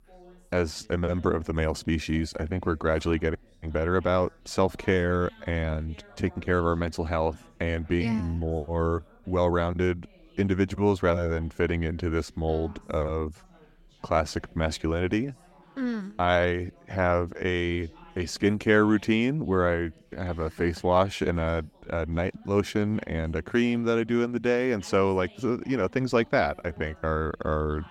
As a member of the male species, I think we're gradually getting better about self-care and taking care of our mental health and being yeah. more well-rounded individuals rather than fitting into this mold mm. of classic masculinity. Mm. I have a a skincare routine where I have a face wash and a, a night lotion and a cream that I do in the day, and so like so, you know things like that. I think are are